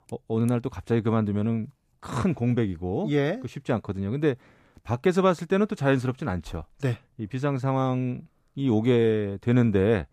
어, 어느 날또 갑자기 그만두면 큰 공백이고 예. 쉽지 않거든요. 근데 밖에서 봤을 때는 또 자연스럽진 않죠. 네. 이 비상 상황이 오게 되는데